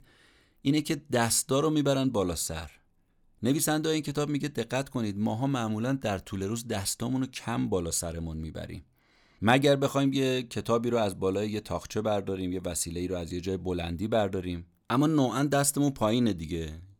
اینه که دستا رو میبرن بالا سر نویسنده این کتاب میگه دقت کنید ماها معمولاً در طول روز دستامون رو کم بالا سرمون میبریم مگر بخوایم یه کتابی رو از بالای یه تاخچه برداریم یه وسیله رو از یه جای بلندی برداریم اما نوعا دستمون پایینه دیگه